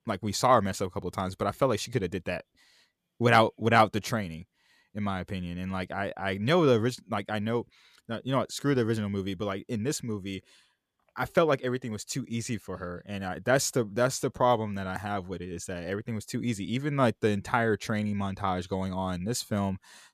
like we saw her mess up a couple of times, but I felt like she could have did that without without the training, in my opinion. And like I I know the original like I know you know what screw the original movie, but like in this movie, I felt like everything was too easy for her, and I, that's the that's the problem that I have with it is that everything was too easy. Even like the entire training montage going on in this film,